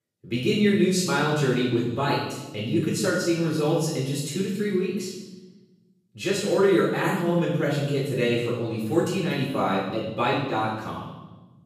Begin your new smile journey with Bite, and you could start seeing results in just two to three weeks. Just order your at home impression kit today for only $14.95 at bite.com.